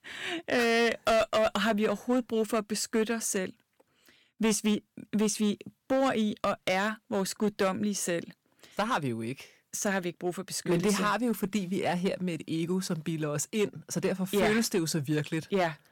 Æ, og, og har vi overhovedet brug for at beskytte os selv? Hvis vi, hvis vi bor i og er vores guddommelige selv? Så har vi jo ikke så har vi ikke brug for beskyttelse. Men det har vi jo, fordi vi er her med et ego, som biler os ind. Så derfor yeah. føles det jo så virkeligt. Yeah.